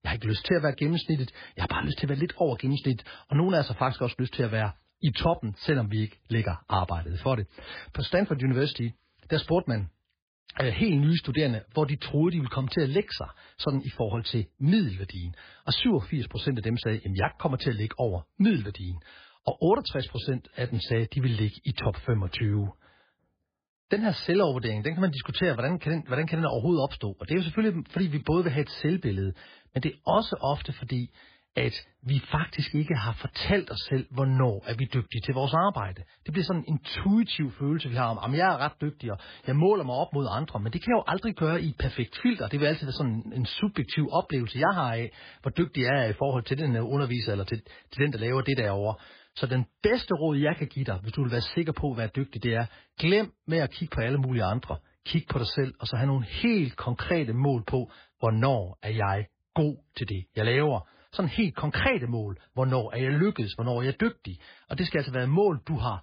Jeg har ikke lyst til at være gennemsnittet, Jeg har bare lyst til at være lidt over gennemsnittet. Og nogen er har faktisk også lyst til at være i toppen, selvom vi ikke lægger arbejdet for det. På Stanford University, der spurgte man, helt nye studerende, hvor de troede, de ville komme til at lægge sig sådan i forhold til middelværdien. Og 87% af dem sagde, at jeg kommer til at lægge over middelværdien. Og 68% af dem sagde, at de ville ligge i top 25. Den her selvorvurdering, den kan man diskutere, hvordan kan, den, hvordan kan den overhovedet opstå? Og det er jo selvfølgelig, fordi vi både vil have et selvbillede, men det er også ofte, fordi at vi faktisk ikke har fortalt os selv, hvornår er vi dygtige til vores arbejde. Det bliver sådan en intuitiv følelse, vi har om, om jeg er ret dygtig, og jeg måler mig op mod andre, men det kan jeg jo aldrig gøre i et perfekt filter. Det vil altid være sådan en, en subjektiv oplevelse, jeg har af, hvor dygtig er jeg er i forhold til den der underviser, eller til, til den, der laver det derovre. Så den bedste råd, jeg kan give dig, hvis du vil være sikker på hvad dygtig, det er, glem med at kigge på alle mulige andre. Kig på dig selv, og så have nogle helt konkrete mål på, hvornår er jeg god til det, jeg laver sådan helt konkrete mål. Hvornår er jeg lykkedes? Hvornår er jeg dygtig? Og det skal altså være mål, du har